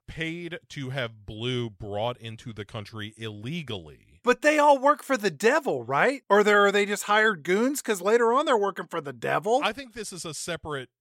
paid to have blue brought into the country illegally but they all work for the devil, right? Or are they just hired goons? Because later on, they're working for the devil. I think this is a separate